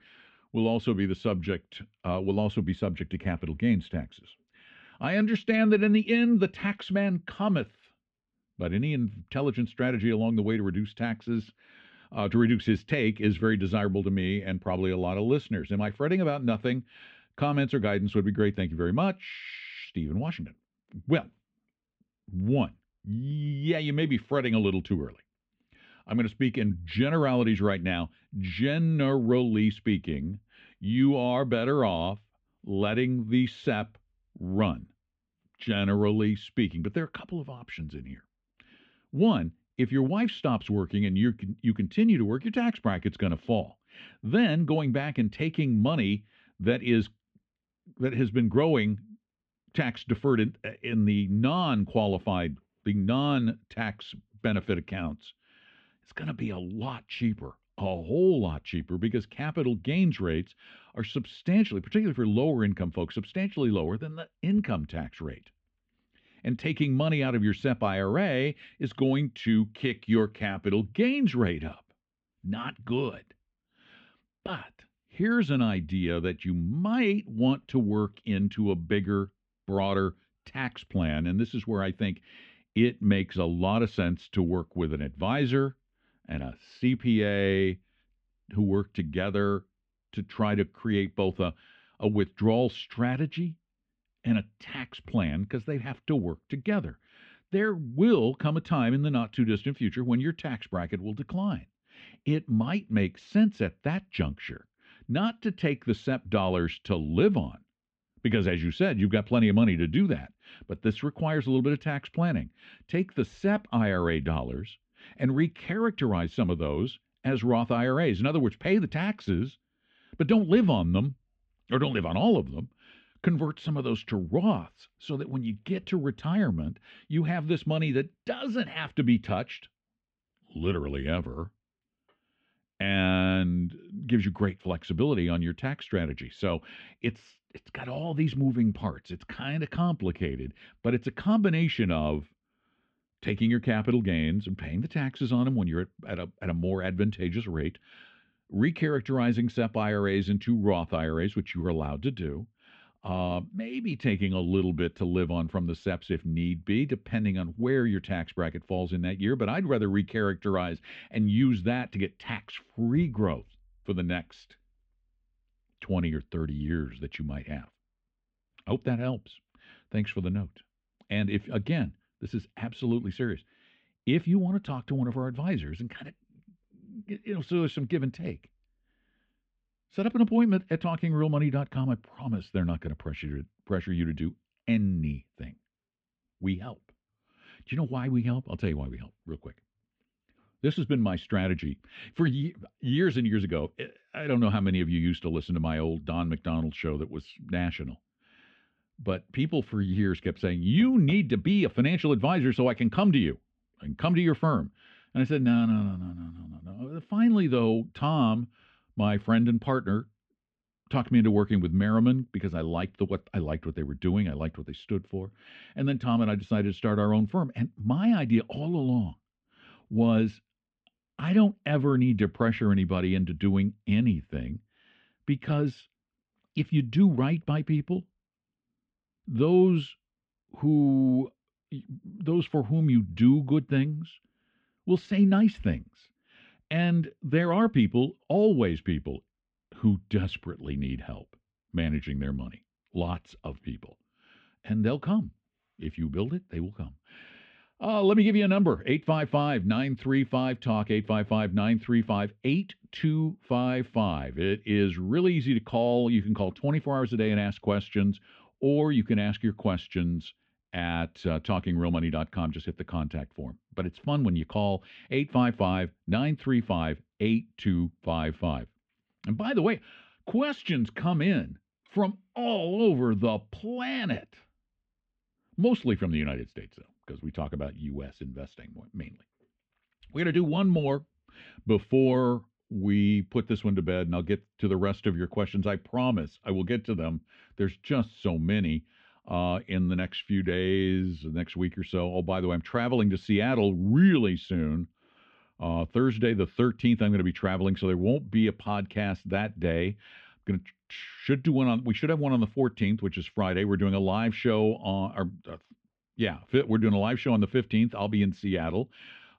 will also be the subject uh, will also be subject to capital gains taxes I understand that in the end, the tax man cometh. But any intelligent strategy along the way to reduce taxes, uh, to reduce his take, is very desirable to me and probably a lot of listeners. Am I fretting about nothing? Comments or guidance would be great. Thank you very much. Stephen Washington. Well, one, yeah, you may be fretting a little too early. I'm going to speak in generalities right now. Generally speaking, you are better off letting the SEP run generally speaking but there are a couple of options in here one if your wife stops working and you you continue to work your tax bracket's going to fall then going back and taking money that is that has been growing tax deferred in, in the non qualified the non tax benefit accounts it's going to be a lot cheaper a whole lot cheaper because capital gains rates are substantially, particularly for lower income folks, substantially lower than the income tax rate. And taking money out of your SEP IRA is going to kick your capital gains rate up. Not good. But here's an idea that you might want to work into a bigger, broader tax plan. And this is where I think it makes a lot of sense to work with an advisor. And a CPA who work together to try to create both a, a withdrawal strategy and a tax plan because they have to work together. There will come a time in the not too distant future when your tax bracket will decline. It might make sense at that juncture not to take the SEP dollars to live on because, as you said, you've got plenty of money to do that, but this requires a little bit of tax planning. Take the SEP IRA dollars and recharacterize some of those as Roth IRAs in other words pay the taxes but don't live on them or don't live on all of them convert some of those to Roths so that when you get to retirement you have this money that doesn't have to be touched literally ever and gives you great flexibility on your tax strategy so it's it's got all these moving parts it's kind of complicated but it's a combination of Taking your capital gains and paying the taxes on them when you're at, at a at a more advantageous rate, recharacterizing SEP IRAs into Roth IRAs, which you are allowed to do, uh, maybe taking a little bit to live on from the SEPs if need be, depending on where your tax bracket falls in that year. But I'd rather recharacterize and use that to get tax-free growth for the next 20 or 30 years that you might have. I hope that helps. Thanks for the note. And if again. This is absolutely serious. If you want to talk to one of our advisors and kind of, you know, so there's some give and take, set up an appointment at talkingrealmoney.com. I promise they're not going to pressure, you to pressure you to do anything. We help. Do you know why we help? I'll tell you why we help real quick. This has been my strategy for years and years ago. I don't know how many of you used to listen to my old Don McDonald show that was national. But people for years kept saying, "You need to be a financial advisor so I can come to you and come to your firm." And I said, "No, no, no, no, no, no, no, no. Finally though, Tom, my friend and partner, talked me into working with Merriman because I liked the, what, I liked what they were doing, I liked what they stood for. And then Tom and I decided to start our own firm. And my idea all along was, I don't ever need to pressure anybody into doing anything because if you do right by people, those who those for whom you do good things will say nice things and there are people always people who desperately need help managing their money lots of people and they'll come if you build it they will come uh, let me give you a number 855 935 talk 855 935 8255 it is really easy to call you can call 24 hours a day and ask questions or you can ask your questions at uh, talkingrealmoney.com. Just hit the contact form. But it's fun when you call 855 935 8255. And by the way, questions come in from all over the planet, mostly from the United States, though, because we talk about U.S. investing mainly. We're going to do one more before. We put this one to bed, and I'll get to the rest of your questions. I promise I will get to them. There's just so many uh, in the next few days, the next week or so. Oh, by the way, I'm traveling to Seattle really soon. Uh, Thursday, the 13th, I'm going to be traveling, so there won't be a podcast that day. I'm going to should do one on. We should have one on the 14th, which is Friday. We're doing a live show on. our uh, Yeah, we're doing a live show on the 15th. I'll be in Seattle